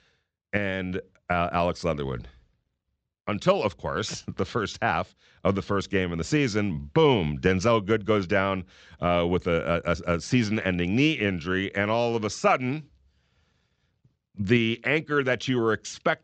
and uh, Alex Leatherwood. Until, of course, the first half of the first game of the season, boom, Denzel Good goes down uh, with a, a, a season ending knee injury, and all of a sudden, the anchor that you were